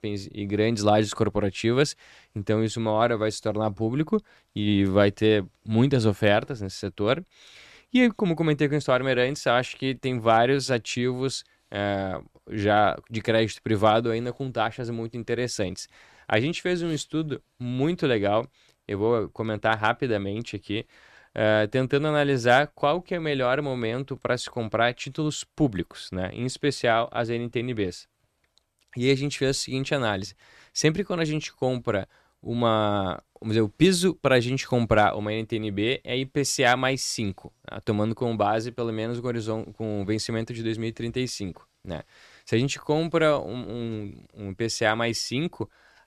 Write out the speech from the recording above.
e grandes lajes corporativas. Então, isso, uma hora, vai se tornar público e vai ter muitas ofertas nesse setor. E, como comentei com o Stormer antes, acho que tem vários ativos uh, já de crédito privado ainda com taxas muito interessantes. A gente fez um estudo muito legal, eu vou comentar rapidamente aqui, uh, tentando analisar qual que é o melhor momento para se comprar títulos públicos, né? em especial as NTNBs. E a gente fez a seguinte análise. Sempre quando a gente compra uma... Vamos dizer, o piso para a gente comprar uma NTNB é IPCA mais 5, né? tomando como base pelo menos o, horizonte, com o vencimento de 2035. Né? Se a gente compra um, um, um IPCA mais 5...